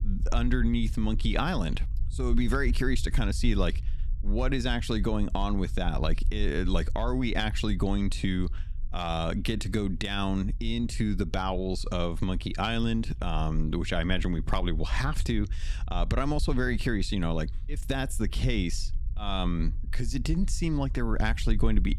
underneath Monkey Island. So it would be very curious to kind of see like what is actually going on with that. Like it, like are we actually going to uh get to go down into the bowels of Monkey Island um which I imagine we probably will have to uh but I'm also very curious, you know, like if that's the case um cuz it didn't seem like there were actually going to be